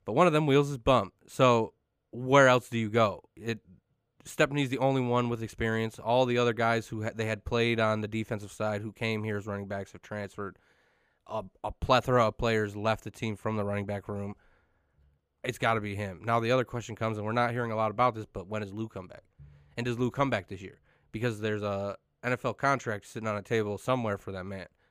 but one of them wheels is bumped. So where else do you go? It Stepney's the only one with experience. All the other guys who ha, they had played on the defensive side who came here as running backs have transferred. A, a plethora of players left the team from the running back room. It's gotta be him. Now the other question comes and we're not hearing a lot about this, but when does Lou come back? And does Lou come back this year? Because there's a NFL contract sitting on a table somewhere for that man.